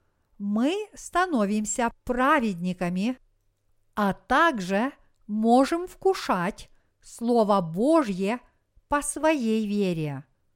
мы становимся праведниками, а также можем вкушать Слово Божье по своей вере.